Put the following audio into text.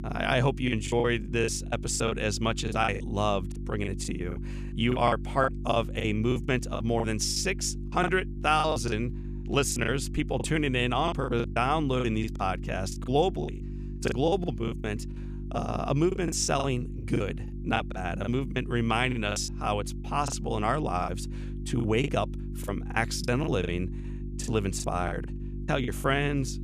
i hope you enjoyed this episode as much as i loved bringing it to you you are part of a movement of more than 600,000 Listeners, people tuning in on purpose, downloading these podcasts globally. It's a global movement, uh, a movement selling good, not bad a movement reminding us how it's possible in our lives to wake up from accidental living to live inspired. Tell your friends,